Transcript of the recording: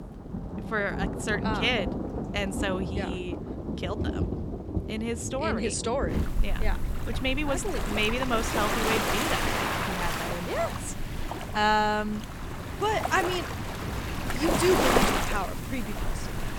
for a certain uh, kid. And so he yeah. killed them in his story. In his story. Yeah. yeah. Which maybe was the, maybe that. the most healthy way to do that if you had that impulse. Yeah. Um, but I mean, you do believe in the power of creepypasta, though